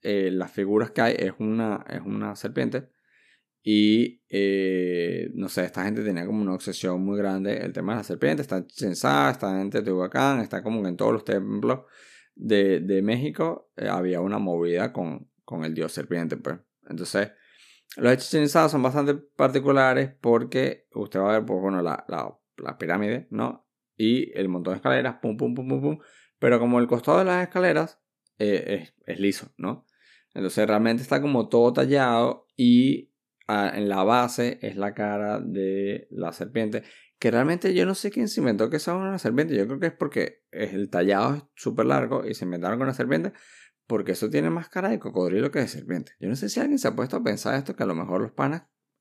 eh, las figuras que hay es una, es una serpiente. Y eh, no sé, esta gente tenía como una obsesión muy grande el tema de la serpiente. Está Chinsá, está gente de Huacán, está como en todos los templos de, de México, eh, había una movida con, con el dios serpiente. Entonces, los Chinsá son bastante particulares porque, usted va a ver, por pues, bueno, la, la, la pirámide, ¿no? Y el montón de escaleras, pum pum pum pum pum. Pero como el costado de las escaleras eh, es, es liso, ¿no? Entonces realmente está como todo tallado. Y a, en la base es la cara de la serpiente. Que realmente yo no sé quién se inventó que es una serpiente. Yo creo que es porque el tallado es súper largo. Y se inventaron con la serpiente. Porque eso tiene más cara de cocodrilo que de serpiente. Yo no sé si alguien se ha puesto a pensar esto, que a lo mejor los panas